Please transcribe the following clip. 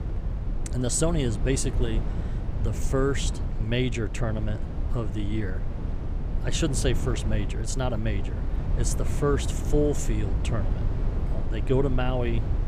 And the Sony is basically the first major tournament of the year i shouldn't say first major it's not a major it's the first full field tournament uh, they go to maui uh,